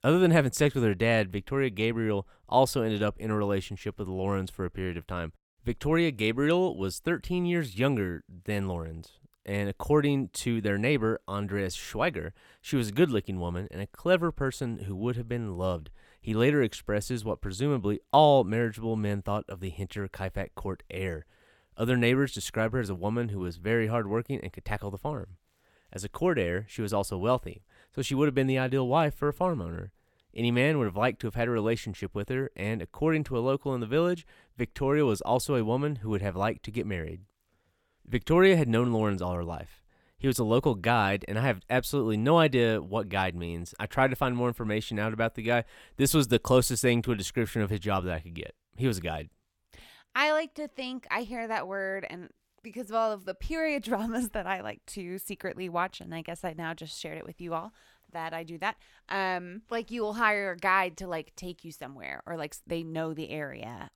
other than having sex with her dad, Victoria Gabriel also ended up in a relationship with Lauren's for a period of time. Victoria Gabriel was thirteen years younger than Lauren's and according to their neighbor, Andreas Schweiger, she was a good looking woman and a clever person who would have been loved. He later expresses what presumably all marriageable men thought of the Hinter court heir. Other neighbors describe her as a woman who was very hard working and could tackle the farm. As a court heir, she was also wealthy, so she would have been the ideal wife for a farm owner. Any man would have liked to have had a relationship with her, and according to a local in the village, Victoria was also a woman who would have liked to get married. Victoria had known Lawrence all her life. He was a local guide, and I have absolutely no idea what guide means. I tried to find more information out about the guy. This was the closest thing to a description of his job that I could get. He was a guide. I like to think I hear that word, and because of all of the period dramas that I like to secretly watch, and I guess I now just shared it with you all. That I do that, Um like you will hire a guide to like take you somewhere, or like they know the area.